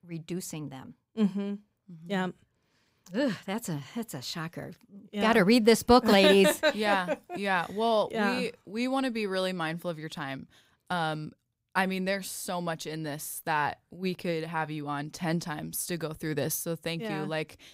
reducing them. Mm-hmm. mm-hmm. Yeah. Ooh, that's a that's a shocker. Yeah. Gotta read this book, ladies. yeah, yeah. Well, yeah. we we want to be really mindful of your time. um I mean, there's so much in this that we could have you on ten times to go through this. So thank yeah. you. Like